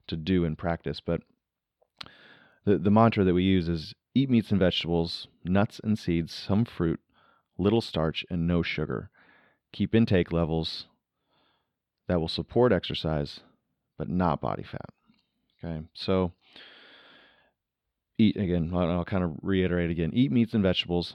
to do in practice. But the, the mantra that we use is eat meats and vegetables, nuts and seeds, some fruit, little starch, and no sugar. Keep intake levels that will support exercise, but not body fat. Okay. So. Eat again. I'll kind of reiterate again. Eat meats and vegetables,